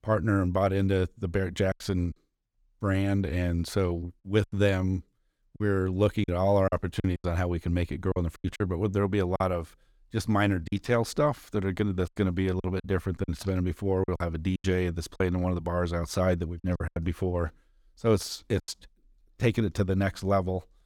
Partner and bought into the Barrett Jackson brand, and so with them, we're looking at all our opportunities on how we can make it grow in the future. But there will be a lot of just minor detail stuff that are going that's going to be a little bit different than it's been before. We'll have a DJ that's playing in one of the bars outside that we've never had before, so it's it's taking it to the next level